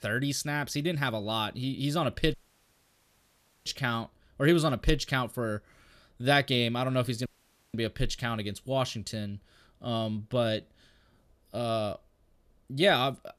30 snaps. He didn't have a lot. He He's on a pitch count, or he was on a pitch count for that game. I don't know if he's going to be a pitch count against Washington. Um, but, uh, yeah,